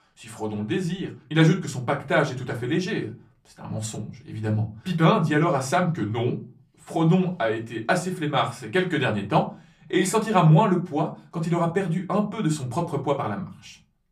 si Frodon le désire. Il ajoute que son pactage est tout à fait léger. C'est un mensonge, évidemment. Pipin dit alors à Sam que non, Frodon a été assez flemmard ces quelques derniers temps. Et il sentira moins le poids quand il aura perdu un peu de son propre poids par la marche.